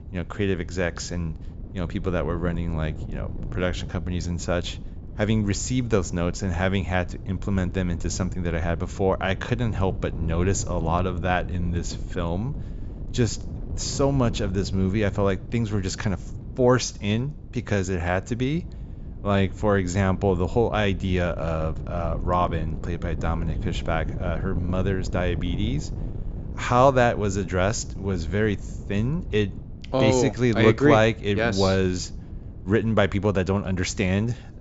you know creative execs and you know people that were running like you know production companies and such, having received those notes and having had to implement them into something that I had before, I couldn't help but notice a lot of that in this film. Just so much of this movie, I felt like things were just kind of forced in because it had to be. Like, for example, the whole idea of uh, Robin, played by Dominic Fishback, uh, her mother's diabetes, how that was addressed was very thin. It oh, basically I looked agree. like it yes. was written by people that don't understand